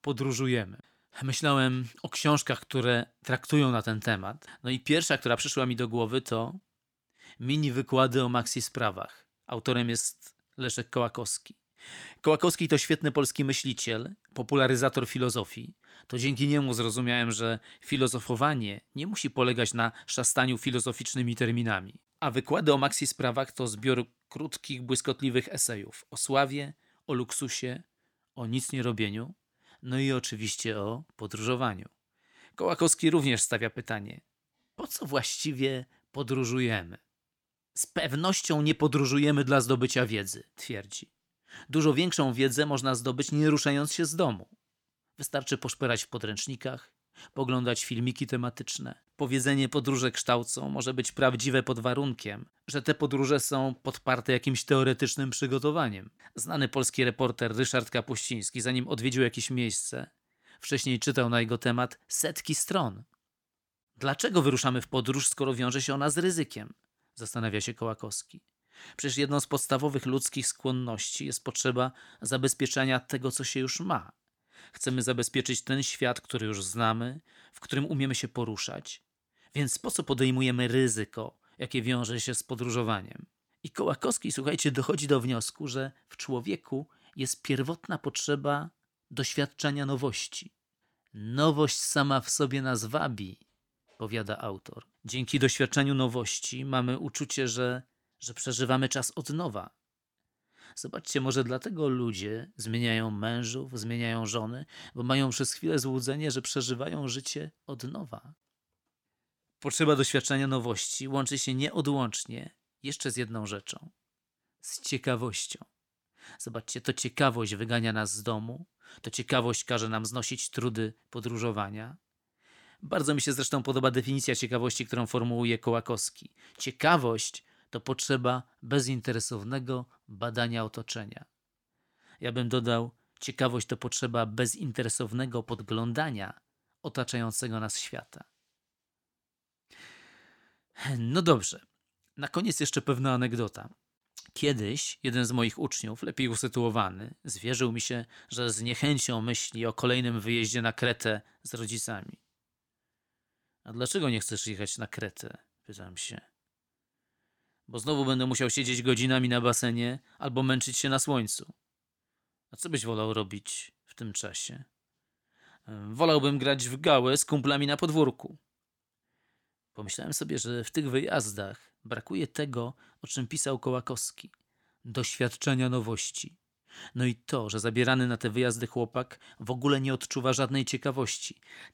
podróżujemy? Myślałem o książkach, które traktują na ten temat, no i pierwsza, która przyszła mi do głowy, to mini wykłady o maksim sprawach. Autorem jest Leszek Kołakowski. Kołakowski to świetny polski myśliciel, popularyzator filozofii. To dzięki niemu zrozumiałem, że filozofowanie nie musi polegać na szastaniu filozoficznymi terminami. A wykłady o maksim sprawach to zbiór krótkich, błyskotliwych esejów o sławie, o luksusie, o nic nierobieniu no i oczywiście o podróżowaniu. Kołakowski również stawia pytanie: po co właściwie podróżujemy? Z pewnością nie podróżujemy dla zdobycia wiedzy, twierdzi. Dużo większą wiedzę można zdobyć, nie ruszając się z domu. Wystarczy poszperać w podręcznikach, poglądać filmiki tematyczne. Powiedzenie podróże kształcą może być prawdziwe pod warunkiem, że te podróże są podparte jakimś teoretycznym przygotowaniem. Znany polski reporter Ryszard Kapuściński, zanim odwiedził jakieś miejsce, wcześniej czytał na jego temat setki stron. Dlaczego wyruszamy w podróż, skoro wiąże się ona z ryzykiem? Zastanawia się Kołakowski. Przecież jedną z podstawowych ludzkich skłonności jest potrzeba zabezpieczenia tego, co się już ma. Chcemy zabezpieczyć ten świat, który już znamy, w którym umiemy się poruszać. Więc po co podejmujemy ryzyko, jakie wiąże się z podróżowaniem? I Kołakowski, słuchajcie, dochodzi do wniosku, że w człowieku jest pierwotna potrzeba doświadczenia nowości. Nowość sama w sobie nas wabi, powiada autor. Dzięki doświadczeniu nowości mamy uczucie, że. Że przeżywamy czas od nowa. Zobaczcie, może dlatego ludzie zmieniają mężów, zmieniają żony, bo mają przez chwilę złudzenie, że przeżywają życie od nowa. Potrzeba doświadczenia nowości łączy się nieodłącznie jeszcze z jedną rzeczą. Z ciekawością. Zobaczcie, to ciekawość wygania nas z domu. To ciekawość każe nam znosić trudy podróżowania. Bardzo mi się zresztą podoba definicja ciekawości, którą formułuje Kołakowski. Ciekawość to potrzeba bezinteresownego badania otoczenia. Ja bym dodał: ciekawość to potrzeba bezinteresownego podglądania otaczającego nas świata. No dobrze. Na koniec jeszcze pewna anegdota. Kiedyś jeden z moich uczniów, lepiej usytuowany, zwierzył mi się, że z niechęcią myśli o kolejnym wyjeździe na Kretę z rodzicami. A dlaczego nie chcesz jechać na Kretę? pytam się. Bo znowu będę musiał siedzieć godzinami na basenie albo męczyć się na słońcu. A co byś wolał robić w tym czasie? Wolałbym grać w gałę z kumplami na podwórku. Pomyślałem sobie, że w tych wyjazdach brakuje tego, o czym pisał Kołakowski, doświadczenia nowości. No i to, że zabierany na te wyjazdy chłopak w ogóle nie odczuwa żadnej ciekawości.